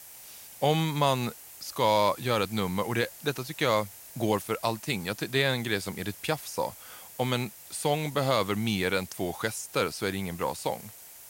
Om man ska göra ett nummer, och det, detta tycker jag går för allting. Jag, det är en grej som Edith Piaf sa. Om en sång behöver mer än två gester så är det ingen bra sång.